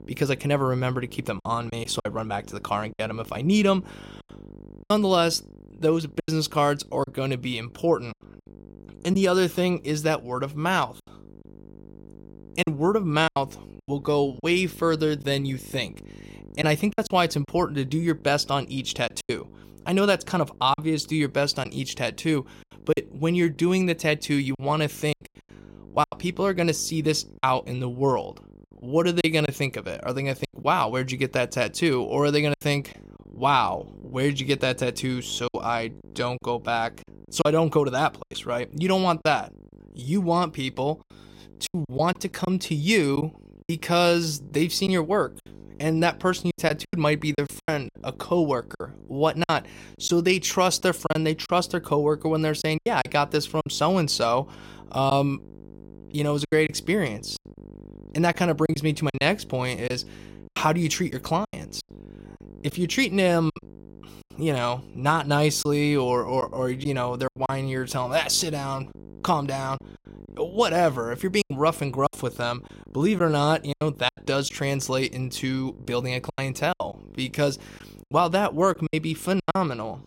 because I can never remember to keep them on me. So I run back to the car and get them if I need them. Nonetheless, those business cards are going to be important. And the other thing is that word of mouth. And word of mouth will go way further than you think. And I think that's why it's important to do your best on each tattoo. I know that's kind of obvious, do your best on each tattoo, but when you're doing the tattoo, you want to think, wow, people are going to see this out in the world. What are they going to think of it? Are they going to think, wow, where'd you get that tattoo? Or are they going to think, wow, where'd you get that tattoo so I don't go back, so I don't go to that place, right? You don't want that. You want people. To want to come to you because they've seen your work. And that person you tattooed might be their friend, a coworker, whatnot. So they trust their friend, they trust their coworker when they're saying, Yeah, I got this from so-and-so. Um, you know, it was a great experience. And that kind of brings me to my next point: is how do you treat your clients? If you're treating them, you know, not nicely, or or, or you know, they're whining, you're telling them ah, sit down, calm down. Whatever. If you're being rough and gruff with them, believe it or not, you know that does translate into building a clientele. Because while that work may be phenomenal,